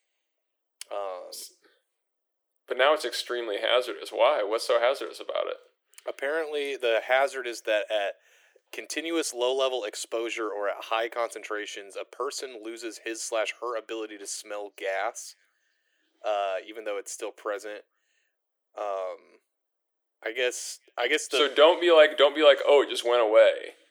Um but now it's extremely hazardous. Why? What's so hazardous about it? Apparently the hazard is that at continuous low level exposure or at high concentrations a person loses his slash her ability to smell gas uh even though it's still present um i guess i guess the, so don't be like don't be like oh it just went away